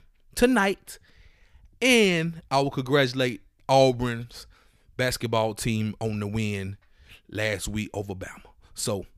Tonight, and I will congratulate Auburn's basketball team on the win last week over Bama. So,